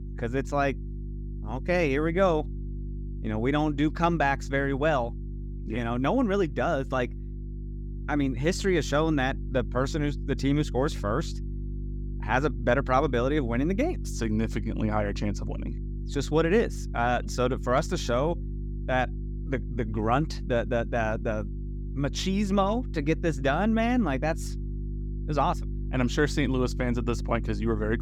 it's like, okay, here we go. You know, we don't do comebacks very well. Yeah. You know, no one really does. Like, I mean, history has shown that the person who's the team who scores first has a better probability of winning the game, significantly higher chance of winning. It's just what it is. Uh, so to, for us to show that the the grunt, the the the, the machismo to get this done, man, like that's is awesome. And I'm sure St. Louis fans at this point, because you were very